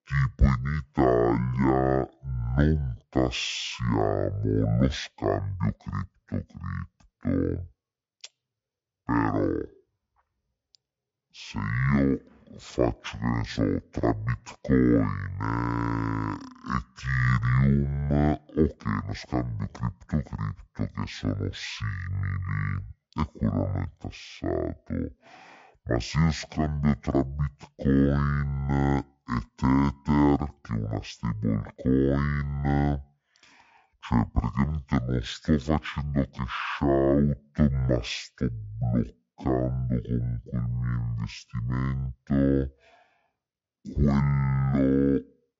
tipo in Italia, non tassiamo lo scambio cripto-cripto però. Se io faccio, che ne so, tra Bitcoin e Ethereum, ok, uno scambio crypto-crypto che sono simili e quello non è tassato, ma se io scambio tra Bitcoin e Tether, che è una stable coin, cioè praticamente non sto facendo cash out ma sto bloccando comunque il mio investimento, quello